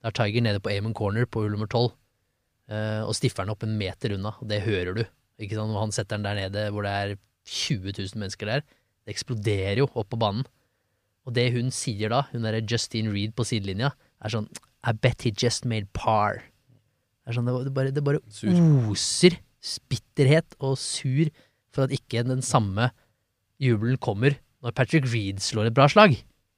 Da er Tiger nede på aim and corner på hull nummer tolv. Eh, og stiffer'n opp en meter unna, og det hører du. Det ikke sant, sånn, Når han setter'n der nede, hvor det er 20 000 mennesker der, det eksploderer jo opp på banen. Og det hun sier da, hun derre Justine Reed på sidelinja, er sånn I bet he just made par. Det, er sånn, det, det bare, det bare mm. oser spitterhet og sur for at ikke den samme jubelen kommer når Patrick Reed slår et bra slag.